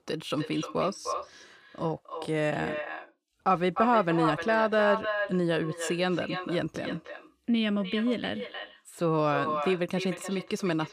som finns på oss. Och eh, ja, vi behöver nya kläder, nya utseenden egentligen. Nya mobiler. Så det är väl kanske inte så mycket som är